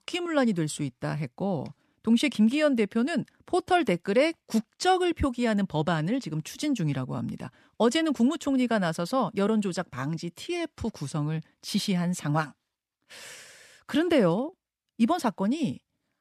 될수 있다 했고, 동시에 김기현 대표는 포털 댓글에 국적을 표기하는 법안을 지금 추진 중이라고 합니다. 어제는 국무총리가 나서서 여론조작 방지 TF 구성을 지시한 상황. 그런데요, 이번 사건이